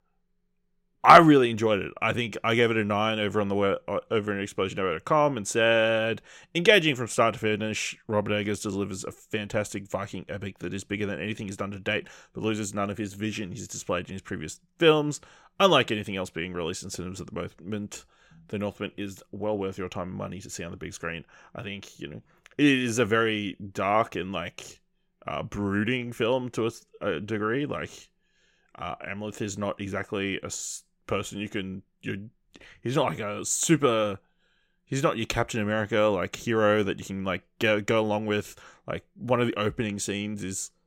I really enjoyed it. I think I gave it a 9 over on the web, over in explosion.com and said, Engaging from start to finish, Robert Eggers delivers a fantastic Viking epic that is bigger than anything he's done to date, but loses none of his vision he's displayed in his previous films. Unlike anything else being released in cinemas at the moment, The Northman is well worth your time and money to see on the big screen. I think, you know, it is a very dark and like uh, brooding film to a, a degree. Like, uh, Amleth is not exactly a person you can you he's not like a super he's not your captain america like hero that you can like get, go along with like one of the opening scenes is